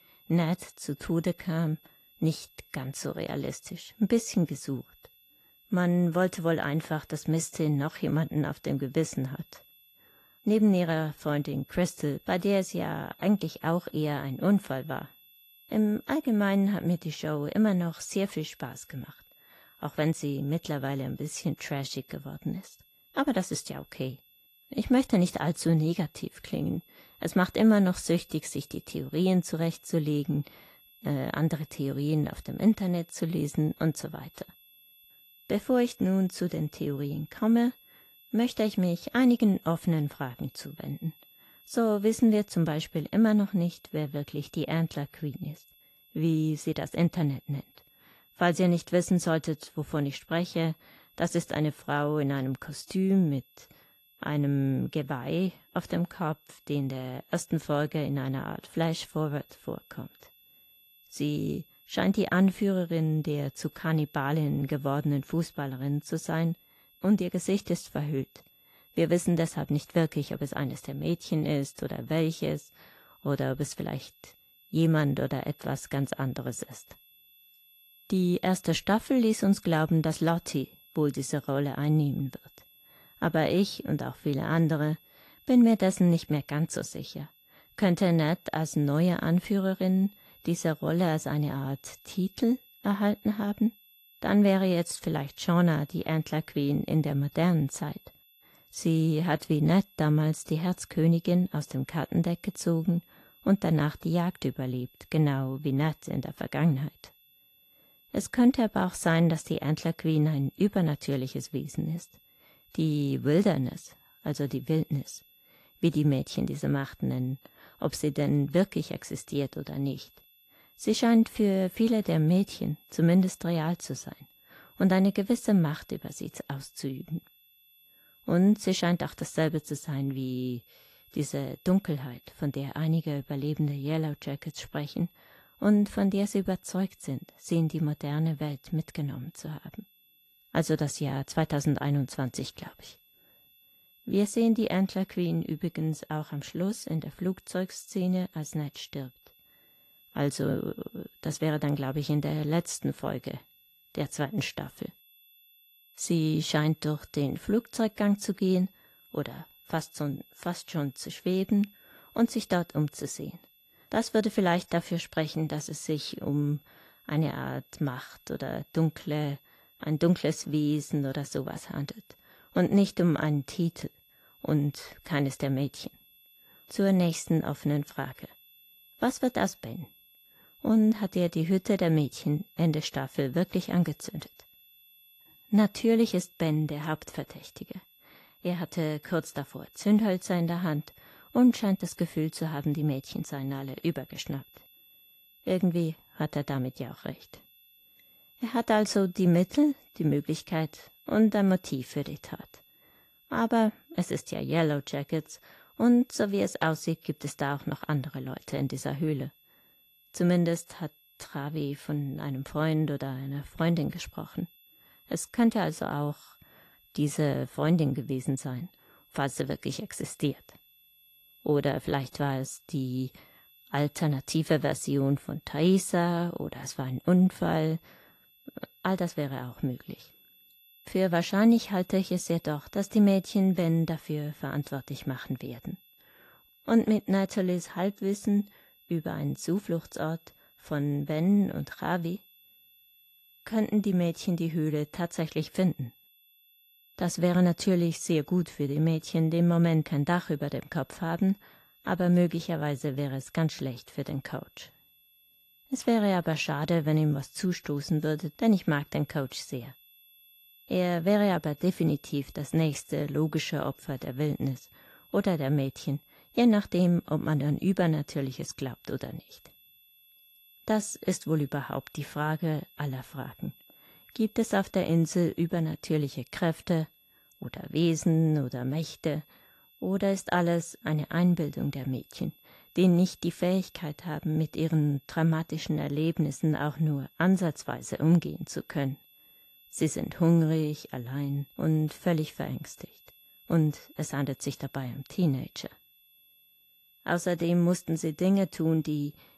Ned zu Tude kam, nicht ganz so realistisch. Ein bisschen gesucht. Man wollte wohl einfach, dass Mistin noch jemanden auf dem Gewissen hat. Neben ihrer Freundin Crystal, bei der es ja eigentlich auch eher ein Unfall war. Im Allgemeinen hat mir die Show immer noch sehr viel Spaß gemacht. Auch wenn sie mittlerweile ein bisschen trashig geworden ist. Aber das ist ja okay. Ich möchte nicht allzu negativ klingen. Es macht immer noch süchtig, sich die Theorien zurechtzulegen, äh, andere Theorien auf dem Internet zu lesen und so weiter. Bevor ich nun zu den Theorien komme, möchte ich mich einigen offenen Fragen zuwenden. So wissen wir zum Beispiel immer noch nicht, wer wirklich die Antler Queen ist, wie sie das Internet nennt. Falls ihr nicht wissen solltet, wovon ich spreche, das ist eine Frau in einem Kostüm mit einem Geweih auf dem Kopf, den der ersten Folge in einer Art Flashforward vorkommt. Sie scheint die Anführerin der zu Kannibalen gewordenen Fußballerin zu sein. Und ihr Gesicht ist verhüllt. Wir wissen deshalb nicht wirklich, ob es eines der Mädchen ist oder welches oder ob es vielleicht jemand oder etwas ganz anderes ist. Die erste Staffel ließ uns glauben, dass Lottie wohl diese Rolle einnehmen wird. Aber ich und auch viele andere bin mir dessen nicht mehr ganz so sicher. Könnte Ned als neue Anführerin diese Rolle als eine Art Titel erhalten haben? Dann wäre jetzt vielleicht Shauna die antler Queen in der modernen Zeit. Sie hat wie Ned damals die Herzkönigin aus dem Kartendeck gezogen und danach die Jagd überlebt, genau wie Ned in der Vergangenheit. Es könnte aber auch sein, dass die antler Queen ein übernatürliches Wesen ist. Die Wilderness, also die Wildnis, wie die Mädchen diese Macht nennen, ob sie denn wirklich existiert oder nicht. Sie scheint für viele der Mädchen zumindest real zu sein und eine gewisse Macht über sie auszuüben. Und sie scheint auch dasselbe zu sein wie diese Dunkelheit, von der einige überlebende Yellow Jackets sprechen und von der sie überzeugt sind, sie in die moderne Welt mitgenommen zu haben. Also das Jahr 2021, glaube ich. Wir sehen die Antler Queen übrigens auch am Schluss in der Flugzeugszene, als Ned stirbt. Also, das wäre dann, glaube ich, in der letzten Folge der zweiten Staffel. Sie scheint durch den Flugzeuggang zu gehen oder fast schon, fast schon zu schweben und sich dort umzusehen. Das würde vielleicht dafür sprechen, dass es sich um eine Art Macht oder dunkle, ein dunkles Wesen oder sowas handelt und nicht um einen Titel und keines der Mädchen. Zur nächsten offenen Frage. Was wird das, Ben? Und hat er die Hütte der Mädchen Ende Staffel wirklich angezündet? Natürlich ist Ben der Hauptverdächtige. Er hatte kurz davor Zündhölzer in der Hand und scheint das Gefühl zu haben, die Mädchen seien alle übergeschnappt. Irgendwie hat er damit ja auch recht. Er hat also die Mittel, die Möglichkeit und ein Motiv für die Tat. Aber es ist ja Yellow Jackets und so wie es aussieht, gibt es da auch noch andere Leute in dieser Höhle. Zumindest hat Ravi von einem Freund oder einer Freundin gesprochen. Es könnte also auch diese Freundin gewesen sein, falls sie wirklich existiert. Oder vielleicht war es die alternative Version von Thaisa oder es war ein Unfall. All das wäre auch möglich. Für wahrscheinlich halte ich es jedoch, dass die Mädchen Ben dafür verantwortlich machen werden. Und mit Natalie's Halbwissen. Über einen Zufluchtsort von Ben und Ravi könnten die Mädchen die Höhle tatsächlich finden. Das wäre natürlich sehr gut für die Mädchen, die im Moment kein Dach über dem Kopf haben, aber möglicherweise wäre es ganz schlecht für den Coach. Es wäre aber schade, wenn ihm was zustoßen würde, denn ich mag den Coach sehr. Er wäre aber definitiv das nächste logische Opfer der Wildnis oder der Mädchen. Je nachdem, ob man an Übernatürliches glaubt oder nicht. Das ist wohl überhaupt die Frage aller Fragen. Gibt es auf der Insel übernatürliche Kräfte oder Wesen oder Mächte? Oder ist alles eine Einbildung der Mädchen, die nicht die Fähigkeit haben, mit ihren dramatischen Erlebnissen auch nur ansatzweise umgehen zu können? Sie sind hungrig, allein und völlig verängstigt. Und es handelt sich dabei um Teenager. Außerdem mussten sie Dinge tun, die